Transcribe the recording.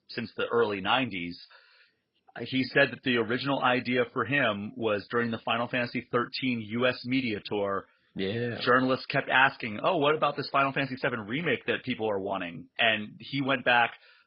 since the early 90s, he said that the original idea for him was during the Final Fantasy thirteen U.S. media tour. Yeah, journalists kept asking, "Oh, what about this Final Fantasy Seven remake that people are wanting?" And he went back,